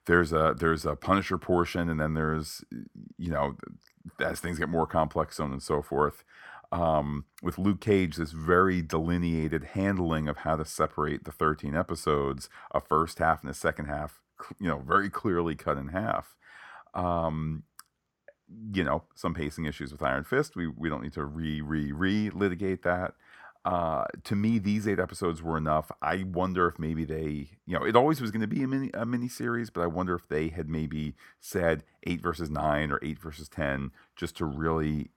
there's a there's a Punisher portion, and then there's you know as things get more complex, on so and so forth. Um, with Luke Cage, this very delineated handling of how to separate the thirteen episodes—a first half and a second half—you know, very clearly cut in half. Um, you know, some pacing issues with Iron Fist. We we don't need to re re re litigate that. Uh, to me, these eight episodes were enough. I wonder if maybe they, you know, it always was going to be a mini a series, but I wonder if they had maybe said eight versus nine or eight versus ten just to really